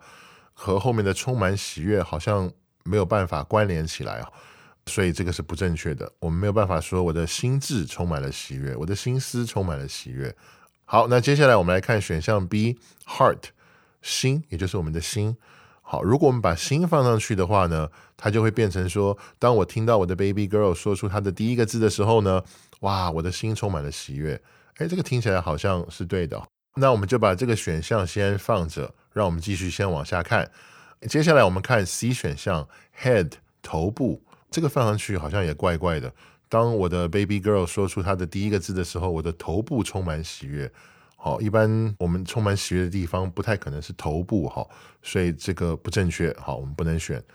，和后面的充满喜悦好像没有办法关联起来啊，所以这个是不正确的。我们没有办法说我的心智充满了喜悦，我的心思充满了喜悦。好，那接下来我们来看选项 B，heart，心，也就是我们的心。好，如果我们把心放上去的话呢，它就会变成说，当我听到我的 baby girl 说出她的第一个字的时候呢，哇，我的心充满了喜悦。诶，这个听起来好像是对的。那我们就把这个选项先放着，让我们继续先往下看。接下来我们看 C 选项，head，头部，这个放上去好像也怪怪的。当我的 baby girl 说出她的第一个字的时候，我的头部充满喜悦。好，一般我们充满喜悦的地方不太可能是头部，哈，所以这个不正确。好，我们不能选